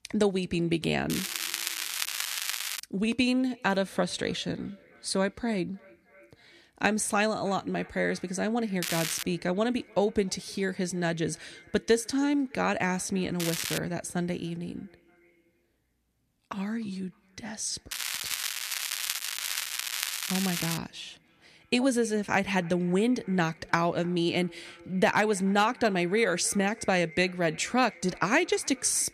the weeping began. weeping out of frustration. so i prayed. i'm silent a lot in my prayers because i want to hear god speak. i want to be open to hear his nudges. but this time god asked me in a whisper that sunday evening, are you desperate? oh my gosh. It was as if I'd had the wind knocked out of me and that I was knocked on my rear, or smacked by a big red truck. Did I just